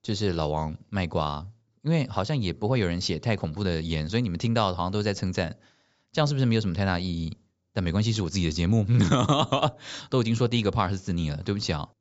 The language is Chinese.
就是老王卖瓜？因为好像也不会有人写太恐怖的言，所以你们听到好像都在称赞，这样是不是没有什么太大意义？但没关系，是我自己的节目，都已经说第一个 part 是自溺了，对不起啊、哦